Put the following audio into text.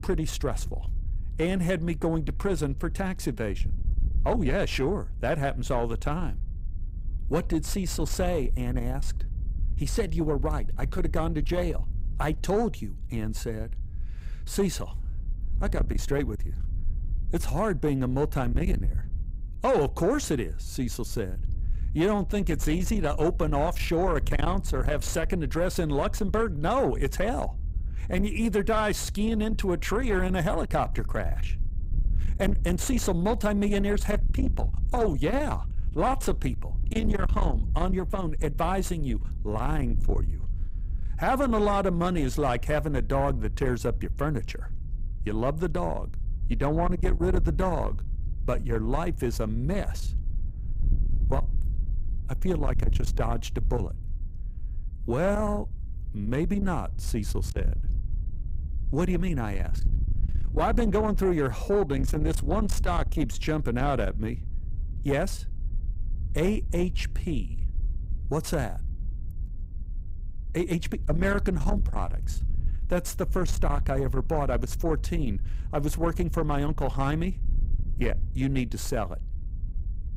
pretty stressful. Ann had me going to prison for tax evasion. Oh, yeah, sure. That happens all the time. What did Cecil say? Ann asked. He said you were right. I could have gone to jail. I told you, Ann said. Cecil, i got to be straight with you. It's hard being a multimillionaire. Oh of course it is cecil said you don't think it's easy to open offshore accounts or have second address in luxembourg no it's hell and you either die skiing into a tree or in a helicopter crash and and cecil multimillionaires have people oh yeah lots of people in your home on your phone advising you lying for you having a lot of money is like having a dog that tears up your furniture you love the dog you don't want to get rid of the dog but your life is a mess. Well, I feel like I just dodged a bullet. Well, maybe not, Cecil said. What do you mean, I asked. Well, I've been going through your holdings, and this one stock keeps jumping out at me. Yes? AHP. What's that? AHP? American Home Products. That's the first stock I ever bought. I was 14. I was working for my Uncle Jaime. Yeah, you need to sell it.